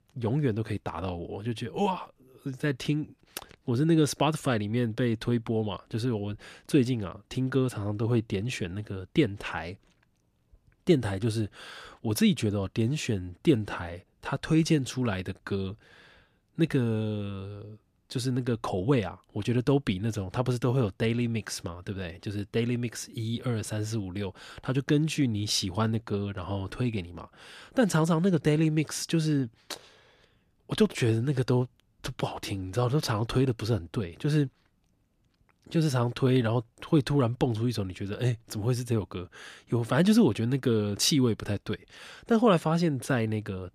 永远都可以打到我，就觉得哇，在听我是那个 Spotify 里面被推播嘛，就是我最近啊听歌常常都会点选那个电台。电台就是我自己觉得哦、喔，点选电台他推荐出来的歌，那个就是那个口味啊，我觉得都比那种它不是都会有 daily mix 嘛，对不对？就是 daily mix 一二三四五六，他就根据你喜欢的歌，然后推给你嘛。但常常那个 daily mix 就是，我就觉得那个都都不好听，你知道，都常常推的不是很对，就是。就是常,常推，然后会突然蹦出一首，你觉得哎、欸，怎么会是这首歌？有反正就是我觉得那个气味不太对。但后来发现，在那个